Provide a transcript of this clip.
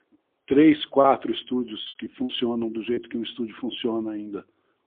três, quatro estúdios que funcionam do jeito que um estúdio funciona ainda.